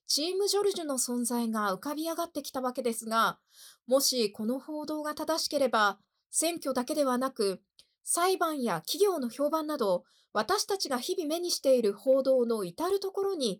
チームジョルジュの存在が浮かび上がってきたわけですが、もしこの報道が正しければ、選挙だけではなく、裁判や企業の評判など、私たちが日々目にしている報道の至るところに